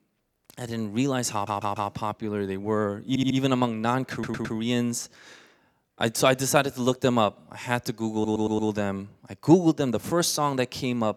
I didn't realize how popular they were, even among non Koreans. So, I decided to look them up. I had to Google them. I Googled them. The first song that came